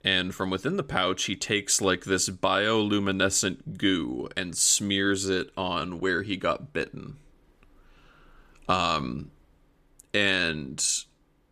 and from within the pouch he takes like this bioluminescent goo and smears it on where he got bitten um and